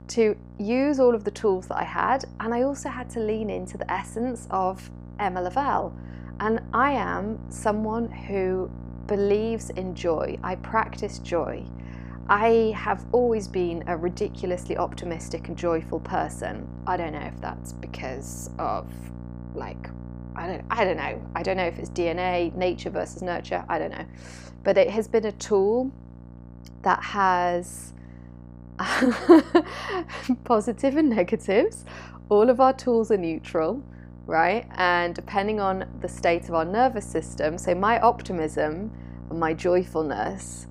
to use all of the tools that i had and i also had to lean into the essence of emma lavelle and i am someone who believes in joy. I practice joy. I have always been a ridiculously optimistic and joyful person. I don't know if that's because of like, I don't I don't know, I don't know if it's DNA, nature versus nurture, I don't know. but it has been a tool that has positive and negatives. All of our tools are neutral right and depending on the state of our nervous system so my optimism and my joyfulness